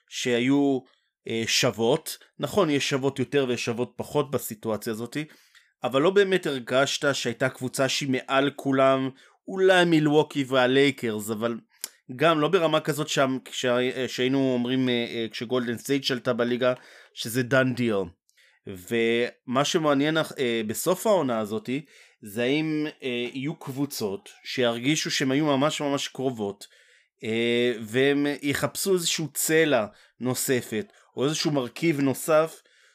שהיו שוות נכון יש שוות יותר ויש שוות פחות בסיטואציה הזאת אבל לא באמת הרגשת שהייתה קבוצה שהיא מעל כולם אולי מלווקי והלייקרס אבל גם לא ברמה כזאת שהיינו אומרים כשגולדן סייד שלטה בליגה שזה דן דיר ומה שמעניין אה, בסוף העונה הזאתי זה האם אה, יהיו קבוצות שירגישו שהן היו ממש ממש קרובות אה, והן יחפשו איזשהו צלע נוספת או איזשהו מרכיב נוסף